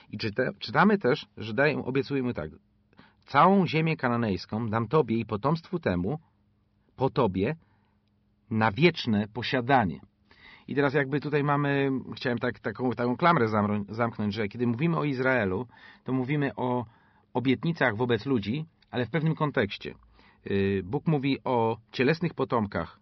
I czy te, czytamy też, że obiecujemy tak, całą ziemię kananejską dam Tobie i potomstwu temu, po Tobie na wieczne posiadanie. I teraz, jakby tutaj mamy, chciałem tak, taką, taką klamrę zamknąć, że kiedy mówimy o Izraelu, to mówimy o obietnicach wobec ludzi, ale w pewnym kontekście. Bóg mówi o cielesnych potomkach